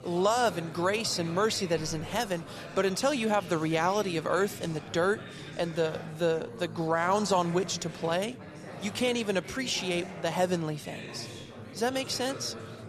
love and grace and mercy that is in heaven, but until you have the reality of earth and the dirt and the, the, the grounds on which to play, you can't even appreciate the heavenly things. Does that make sense?